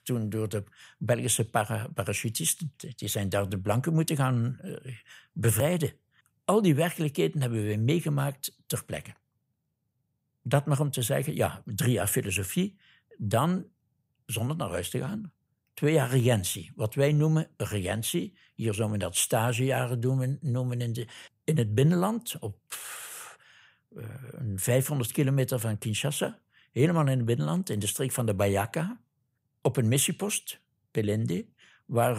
toen door de Belgische para, parachutisten, die zijn daar de blanken moeten gaan uh, bevrijden. Al die werkelijkheden hebben wij meegemaakt ter plekke. Dat maar om te zeggen, ja, drie jaar filosofie. Dan, zonder naar huis te gaan, twee jaar regentie. Wat wij noemen regentie. Hier zou men dat stagejaren doen, noemen in, de, in het binnenland, op 500 kilometer van Kinshasa. Helemaal in het binnenland, in de streek van de Bayaka. Op een missiepost, Pelindi. Waar